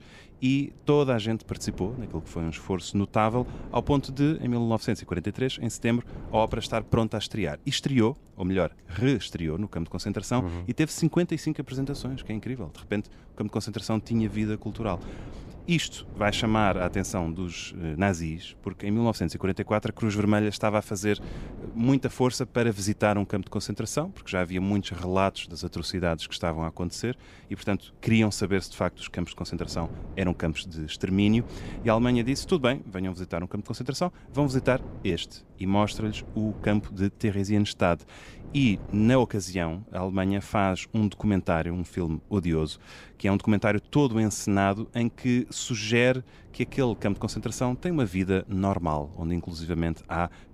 e toda a gente participou naquilo que foi um esforço notável, ao ponto de, em 1943, em setembro, a ópera estar pronta a estrear. E estreou, ou melhor, re-estreou no campo de concentração uhum. e teve 55 apresentações, que é incrível, de repente o campo de concentração tinha vida cultural. Isto vai chamar a atenção dos nazis, porque em 1944 a Cruz Vermelha estava a fazer muita força para visitar um campo de concentração, porque já havia muitos relatos das atrocidades que estavam a acontecer e, portanto, queriam saber se de facto os campos de concentração eram campos de extermínio. E a Alemanha disse: tudo bem, venham visitar um campo de concentração, vão visitar este e mostra-lhes o campo de Theresienstadt e na ocasião a Alemanha faz um documentário, um filme odioso que é um documentário todo encenado em que sugere que aquele campo de concentração tem uma vida normal onde inclusivamente há